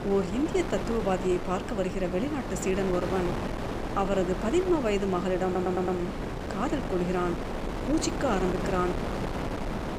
ஓர் இந்திய தத்துவவாதியை பார்க்க வருகிற வெளிநாட்டு சீடன் ஒருவன் அவரது பதின்ம வயது மகளிடம் காதல் கொள்கிறான் பூஜிக்க ஆரம்பிக்கிறான்